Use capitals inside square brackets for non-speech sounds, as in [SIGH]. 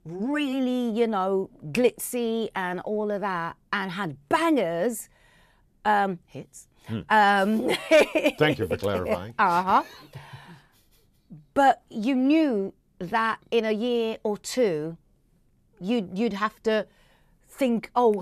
really you know glitzy and all of that and had bangers um hits hmm. um, [LAUGHS] thank you for clarifying uh-huh but you knew that in a year or two you'd you'd have to think oh